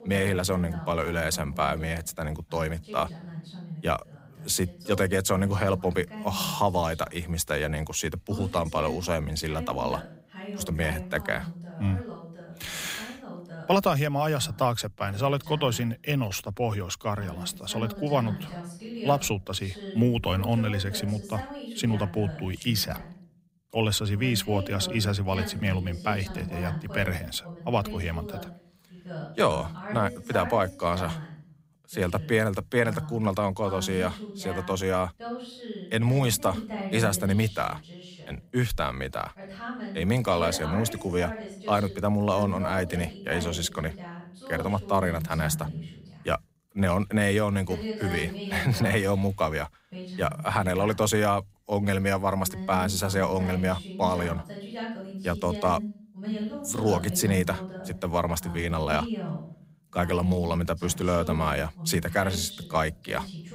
Miehillä se on niinku paljon yleisempää ja miehet sitä niinku toimittaa. Ja Sit jotenkin, että se on niinku helpompi havaita ihmistä ja niinku siitä puhutaan paljon useammin sillä tavalla, kun sitä miehet tekee. Mm. Palataan hieman ajassa taaksepäin. Sä olet kotoisin Enosta, Pohjois-Karjalasta. Sä olet kuvannut lapsuuttasi muutoin onnelliseksi, mutta sinulta puuttui isä. Ollessasi viisivuotias, isäsi valitsi mieluummin päihteet ja jätti perheensä. Avatko hieman tätä? Joo, näin pitää paikkaansa sieltä pieneltä, pieneltä kunnalta on kotosi ja sieltä tosiaan en muista isästäni mitään. En yhtään mitään. Ei minkäänlaisia muistikuvia. Ainut mitä mulla on, on äitini ja isosiskoni kertomat tarinat hänestä. Ja ne, on, ne ei ole niin kuin hyviä. Ne, ne, ei ole mukavia. Ja hänellä oli tosiaan ongelmia, varmasti pääsisäisiä ongelmia paljon. Ja tota, ruokitsi niitä sitten varmasti viinalla ja kaikella muulla, mitä pysty löytämään ja siitä kärsi sitten kaikki. Ja